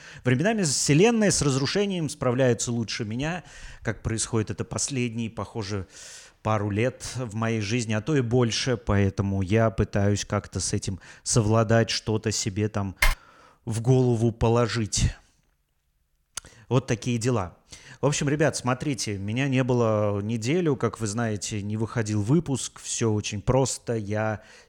Временами Вселенная с разрушением справляется лучше меня, как происходит это последние, похоже, пару лет в моей жизни, а то и больше. Поэтому я пытаюсь как-то с этим совладать, что-то себе там в голову положить. Вот такие дела. В общем, ребят, смотрите, меня не было неделю, как вы знаете, не выходил выпуск, все очень просто, я